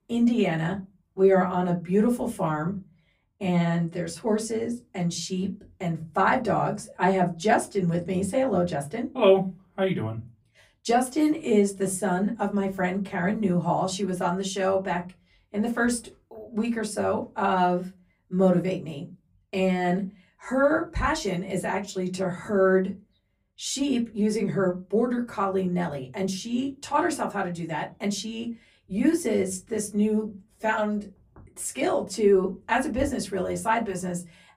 Indiana. We are on a beautiful farm and there's horses and sheep and five dogs. I have Justin with me. Say hello, Justin. Hello. How are you doing? Justin is the son of my friend Karen Newhall. She was on the show back. In the first week or so of Motivate Me. And her passion is actually to herd sheep using her border collie, Nellie. And she taught herself how to do that. And she uses this new found skill to, as a business really, a side business.